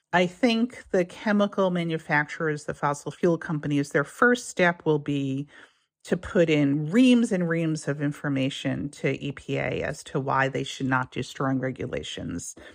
I think the chemical manufacturers, the fossil fuel companies, their first step will be to put in reams and reams of information to epa as to why they should not do strong regulations